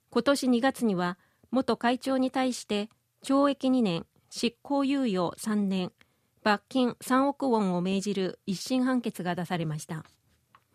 今年2月には元会長に対して懲役2年、執行猶予3年、罰金3億ウォンを命じる一審判決が出されました。